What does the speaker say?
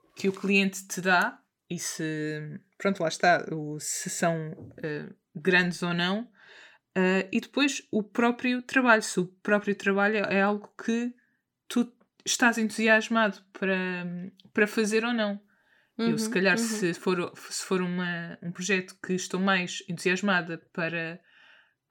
que o cliente te dá e se pronto, lá está, se são uh, grandes ou não. Uh, e depois o próprio trabalho, se o próprio trabalho é algo que tu estás entusiasmado para, para fazer ou não. Uhum, eu, se calhar, uhum. se for, se for uma, um projeto que estou mais entusiasmada para,